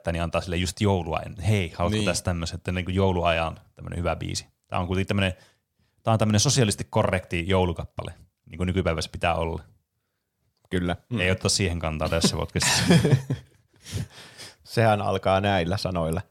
niin antaa sille just joulua. hei, haluatko niin. tässä tämmöisen, niin jouluajan tämmöinen hyvä biisi. Tämä on kuitenkin tämmöinen, tämä on tämmöinen sosiaalisti korrekti joulukappale, niin kuin nykypäivässä pitää olla. Kyllä. Ei m- otta siihen kantaa tässä vodkessa. <voit kistaa. laughs> Sehän alkaa näillä sanoilla.